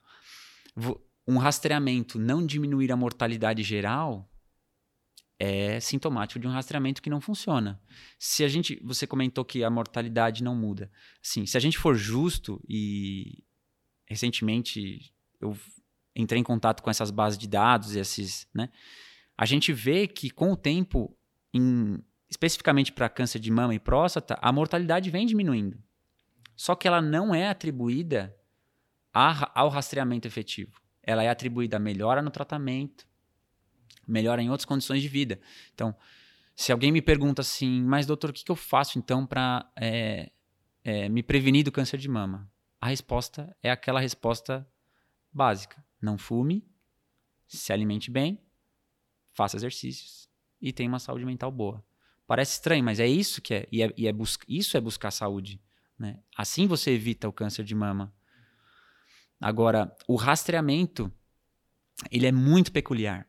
Um rastreamento não diminuir a mortalidade geral é sintomático de um rastreamento que não funciona. Se a gente, você comentou que a mortalidade não muda. Sim, se a gente for justo e recentemente eu entrei em contato com essas bases de dados e esses né? a gente vê que com o tempo em, especificamente para câncer de mama e próstata a mortalidade vem diminuindo só que ela não é atribuída ao rastreamento efetivo ela é atribuída a melhora no tratamento melhora em outras condições de vida então se alguém me pergunta assim mas doutor o que, que eu faço então para é, é, me prevenir do câncer de mama a resposta é aquela resposta básica. Não fume, se alimente bem, faça exercícios e tenha uma saúde mental boa. Parece estranho, mas é isso que é, e, é, e é bus- isso é buscar saúde, né? Assim você evita o câncer de mama. Agora, o rastreamento, ele é muito peculiar.